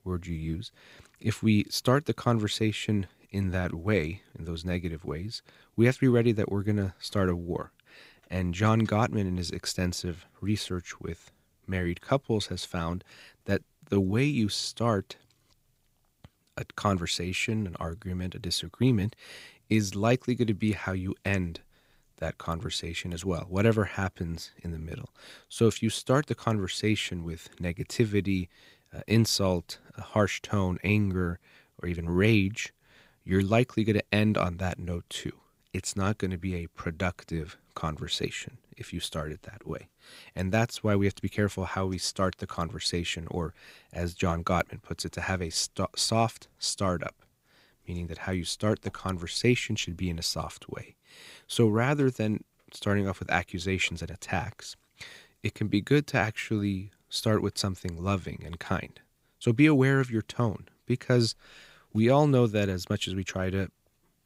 word you use. If we start the conversation. In that way, in those negative ways, we have to be ready that we're gonna start a war. And John Gottman, in his extensive research with married couples, has found that the way you start a conversation, an argument, a disagreement, is likely gonna be how you end that conversation as well, whatever happens in the middle. So if you start the conversation with negativity, uh, insult, a harsh tone, anger, or even rage, you're likely going to end on that note too. It's not going to be a productive conversation if you start it that way. And that's why we have to be careful how we start the conversation, or as John Gottman puts it, to have a sto- soft startup, meaning that how you start the conversation should be in a soft way. So rather than starting off with accusations and attacks, it can be good to actually start with something loving and kind. So be aware of your tone because we all know that as much as we try to